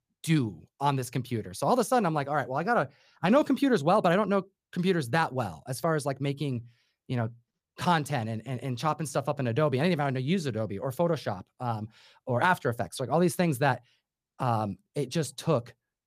do on this computer. So all of a sudden, I'm like, all right, well, I got to, I know computers well, but I don't know computers that well as far as like making, you know, content and, and, and chopping stuff up in Adobe. I didn't even know how to use Adobe or Photoshop um, or After Effects, so, like all these things that um, it just took